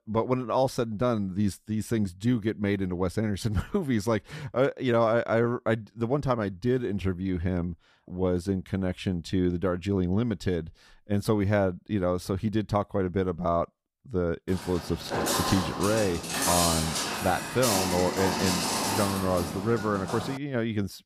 But when it all said and done, these these things do get made into Wes Anderson movies. like uh, you know, I, I I the one time I did interview him was in connection to the Darjeeling Limited. And so we had, you know, so he did talk quite a bit about. The influence of Satyajit Ray on that film, or and, and Jean Renoir is *The River*, and of course, you know, you can